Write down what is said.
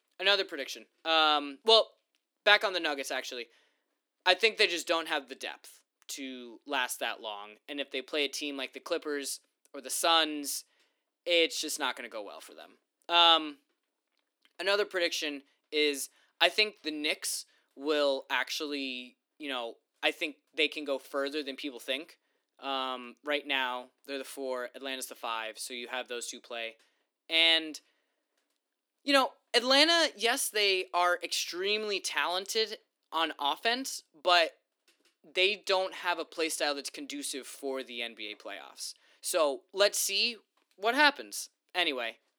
another prediction. Um, well, back on the Nuggets, actually, I think they just don't have the depth to last that long, and if they play a team like the Clippers or the Suns, it's just not going to go well for them. Um, another prediction is I think the Knicks will actually, you know, I think they can go further than people think. Um, right now, they're the four, Atlanta's the five, so you have those two play. And you know, Atlanta, yes, they are extremely talented on offense, but they don't have a play style that's conducive for the NBA playoffs. So let's see what happens. Anyway,